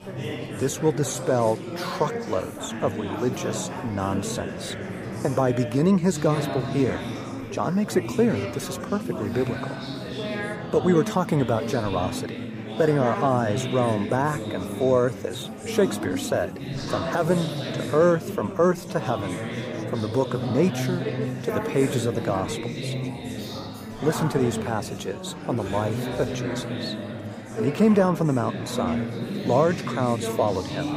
This will dispel truckloads of religious nonsense. And by beginning his gospel here, John makes it clear that this is perfectly biblical. But we were talking about generosity, letting our eyes roam back and forth, as Shakespeare said, from heaven to earth, from earth to heaven. From the book of Nature to the pages of the Gospels. Listen to these passages on the life of Jesus. When he came down from the mountainside, large crowds followed him.